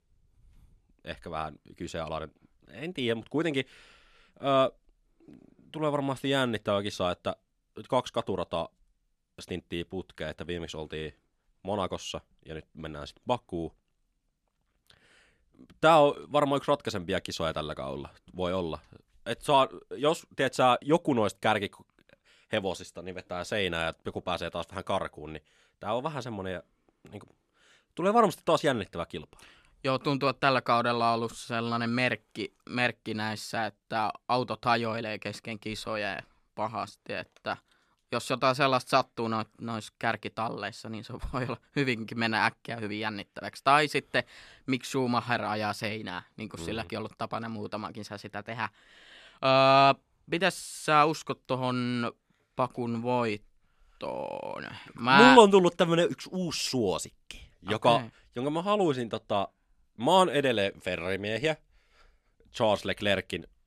ehkä vähän kyseenalainen. En tiedä, mutta kuitenkin ö, tulee varmasti jännittää kaikissa, että kaksi katurata stinttiin putkeen, että viimeksi oltiin Monakossa ja nyt mennään sitten Bakuun. Tää on varmaan yksi ratkaisempia kisoja tällä kaudella, voi olla. Et saa, jos, tiedät joku noista kärkihevosista niin vetää seinää ja joku pääsee taas vähän karkuun, niin tää on vähän semmonen, niin tulee varmasti taas jännittävä kilpa. Joo, tuntuu, että tällä kaudella on ollut sellainen merkki, merkki näissä, että autot hajoilee kesken kisoja ja pahasti, että jos jotain sellaista sattuu noissa nois kärkitalleissa, niin se voi olla hyvinkin mennä äkkiä hyvin jännittäväksi. Tai sitten, miksi Schumacher ajaa seinää, niin mm. silläkin on ollut tapana muutamaankin saa sitä tehdä. Öö, sä uskot tuohon pakun voittoon? Mä... Mulla on tullut tämmönen yksi uusi suosikki, okay. joka, jonka mä haluaisin, tota, mä oon edelleen ferrimiehiä, Charles Leclerkin